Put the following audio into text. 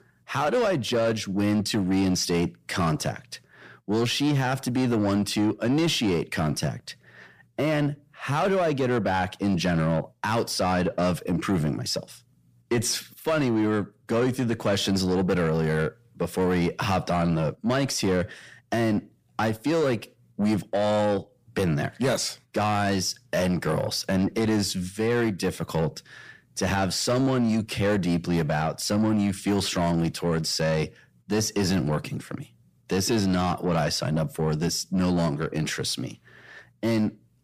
How do I judge when to reinstate contact? Will she have to be the one to initiate contact? And how do I get her back in general outside of improving myself? It's funny, we were going through the questions a little bit earlier before we hopped on the mics here. And I feel like we've all been there. Yes, guys and girls. And it is very difficult. To have someone you care deeply about, someone you feel strongly towards say, this isn't working for me. This is not what I signed up for. This no longer interests me. And